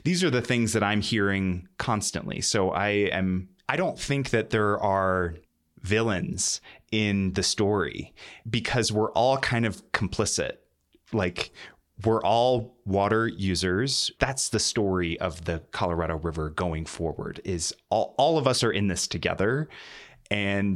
these are the things that I'm hearing constantly. So I am i don't think that there are villains in the story because we're all kind of complicit like we're all water users that's the story of the colorado river going forward is all, all of us are in this together